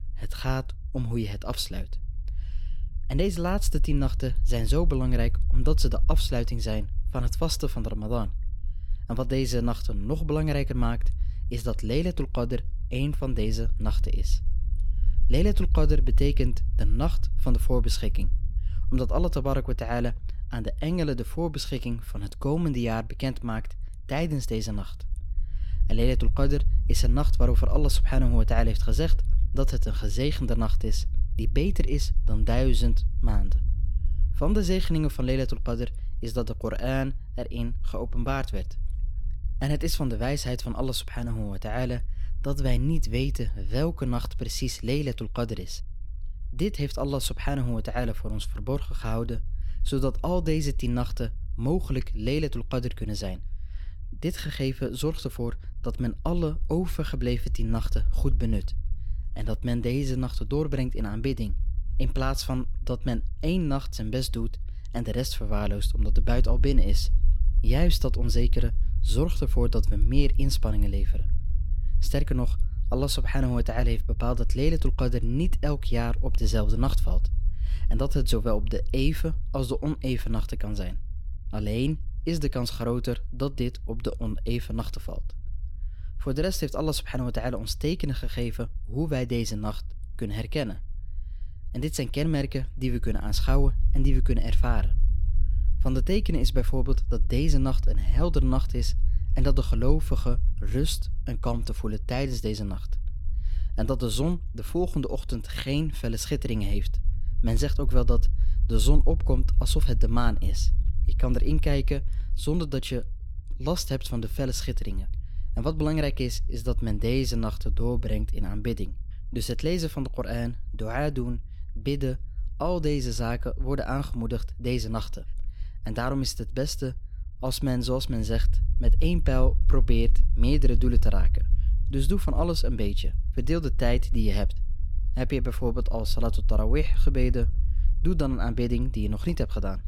Het gaat om hoe je het afsluit. En deze laatste tien nachten zijn zo belangrijk omdat ze de afsluiting zijn van het vaste van de Ramadan. En wat deze nachten nog belangrijker maakt, is dat Leyla Qadr één van deze nachten is. Leyla Qadr betekent de nacht van de voorbeschikking. Omdat Allah wa Ta'ala aan de engelen de voorbeschikking van het komende jaar bekend maakt. Tijdens deze nacht. En Leila tul Qadr is een nacht waarover Allah subhanahu wa ta'ala heeft gezegd. Dat het een gezegende nacht is. Die beter is dan duizend maanden. Van de zegeningen van Leila tul Qadr. Is dat de Koran erin geopenbaard werd. En het is van de wijsheid van Allah subhanahu wa ta'ala. Dat wij niet weten welke nacht precies Leila tul Qadr is. Dit heeft Allah subhanahu wa ta'ala voor ons verborgen gehouden. Zodat al deze tien nachten mogelijk Leila tul Qadr kunnen zijn. Dit gegeven zorgt ervoor dat men alle overgebleven tien nachten goed benut en dat men deze nachten doorbrengt in aanbidding, in plaats van dat men één nacht zijn best doet en de rest verwaarloost omdat de buit al binnen is. Juist dat onzekere zorgt ervoor dat we meer inspanningen leveren. Sterker nog, Allah subhanahu wa ta'ala heeft bepaald dat Lailatul Qadr niet elk jaar op dezelfde nacht valt en dat het zowel op de even als de oneven nachten kan zijn. Alleen... Is de kans groter dat dit op de oneven nachten valt? Voor de rest heeft Allah subhanahu wa ta'ala ons tekenen gegeven hoe wij deze nacht kunnen herkennen. En dit zijn kenmerken die we kunnen aanschouwen en die we kunnen ervaren. Van de tekenen is bijvoorbeeld dat deze nacht een heldere nacht is en dat de gelovigen rust en kalmte voelen tijdens deze nacht. En dat de zon de volgende ochtend geen felle schitteringen heeft. Men zegt ook wel dat de zon opkomt alsof het de maan is. Je kan erin kijken zonder dat je last hebt van de felle schitteringen. En wat belangrijk is, is dat men deze nachten doorbrengt in aanbidding. Dus het lezen van de Koran, doa doen, bidden, al deze zaken worden aangemoedigd deze nachten. En daarom is het het beste als men, zoals men zegt, met één pijl probeert meerdere doelen te raken. Dus doe van alles een beetje. Verdeel de tijd die je hebt. Heb je bijvoorbeeld al salat al taraweeh gebeden? Doe dan een aanbidding die je nog niet hebt gedaan.